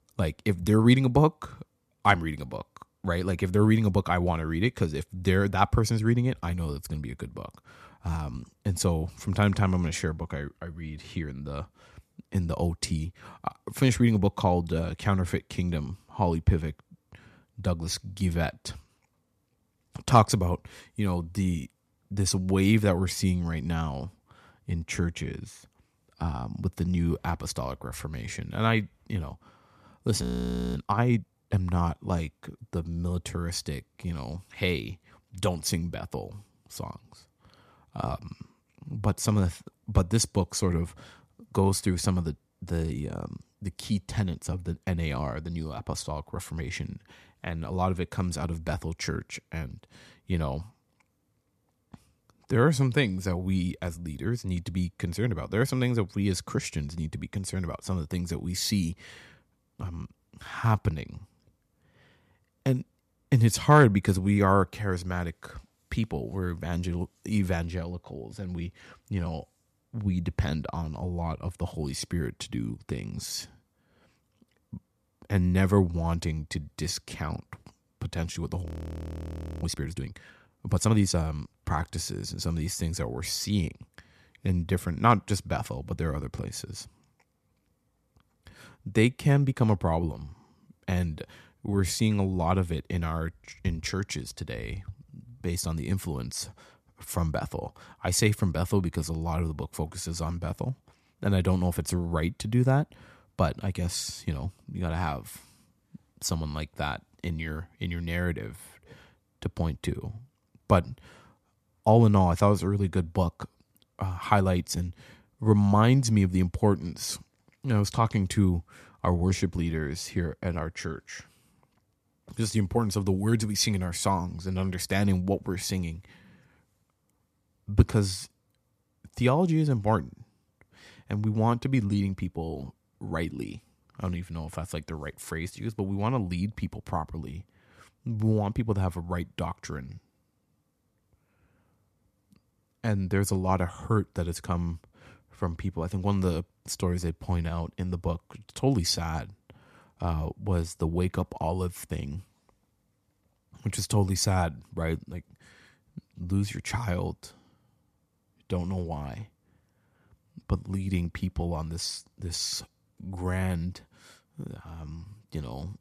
like if they're reading a book i'm reading a book right like if they're reading a book i want to read it because if they're that person's reading it i know that's going to be a good book um, and so from time to time i'm going to share a book i, I read here in the in the ot I finished reading a book called uh, counterfeit kingdom holly pivott douglas givett talks about you know the this wave that we're seeing right now in churches um, with the new apostolic reformation and i you know Listen, I am not like the militaristic, you know. Hey, don't sing Bethel songs. Um, but some of the, th- but this book sort of goes through some of the the um, the key tenets of the NAR, the New Apostolic Reformation, and a lot of it comes out of Bethel Church. And you know, there are some things that we as leaders need to be concerned about. There are some things that we as Christians need to be concerned about. Some of the things that we see. Um, happening, and and it's hard because we are charismatic people. We're evangel evangelicals, and we, you know, we depend on a lot of the Holy Spirit to do things, and never wanting to discount potentially what the Holy Spirit is doing. But some of these um, practices and some of these things that we're seeing in different, not just Bethel, but there are other places they can become a problem and we're seeing a lot of it in our in churches today based on the influence from Bethel. I say from Bethel because a lot of the book focuses on Bethel and I don't know if it's right to do that but I guess, you know, you got to have someone like that in your in your narrative to point to. But all in all, I thought it was a really good book. Uh, highlights and reminds me of the importance I was talking to our worship leaders here at our church. Just the importance of the words that we sing in our songs and understanding what we're singing. Because theology is important. And we want to be leading people rightly. I don't even know if that's like the right phrase to use, but we want to lead people properly. We want people to have a right doctrine. And there's a lot of hurt that has come from people I think one of the stories they point out in the book totally sad uh, was the wake up olive thing which is totally sad right like lose your child don't know why but leading people on this this grand um, you know